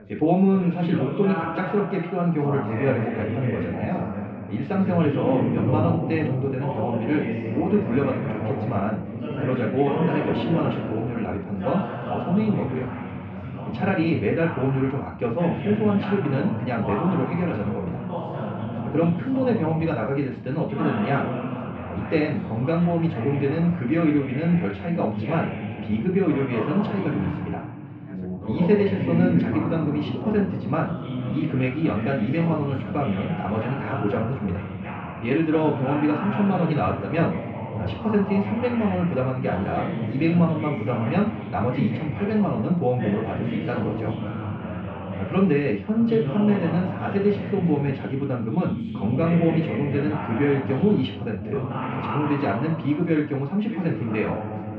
보험은 사실 목돈이 갑작스럽게 필요한 경우를 대비하려고 가입하는 거잖아요. 일상생활에서 몇만원대 정도 되는 병원비를 모두 돌려받으면 좋겠지만, 그러자고 한 달에 몇십만원씩 보험료를 납입하는 건더 손해인 거고요. 차라리 매달 보험료를 좀 아껴서 소소한 치료비는 그냥 내 돈으로 해결하자는 겁니다. 그럼 큰 돈의 병원비가 나가게 됐을 때는 어떻게 되느냐? 이땐 건강보험이 적용되는 급여의료비는 별 차이가 없지만 비급여의료비에선 차이가 좀 있습니다. 2세대 실손은 자기부담금이 10%지만 이 금액이 연간 200만원을 초과하면 나머지는 다 보장을 해줍니다. 예를 들어 병원비가 3천만원이 나왔다면 10%인 300만원을 부담하는 게 아니라 200만원만 부담하면 나머지 2800만원은 보험금으로 받을 수 있다는 거죠. 그런데 현재 판매되는 4세대 실손보험의 자기부담금은 이 건강 보험이 적용되는 급여일 경우 20% 적용되지 않는 비급여일 경우 30%인데요.